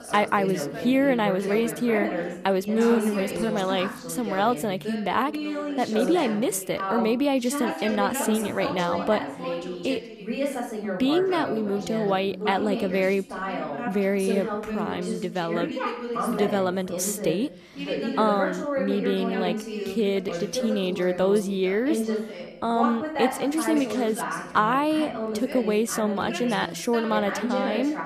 I I was here and I was raised here. I was moved and raised part of my life somewhere else, and I came back. That maybe I missed it, or maybe I just am, am not seeing it right now. But it being that we moved to Hawaii at like a very, very prime develop, developmental state. Um, me being like kid to teenager those years. Um, it's interesting because. I took away so much in that short amount of time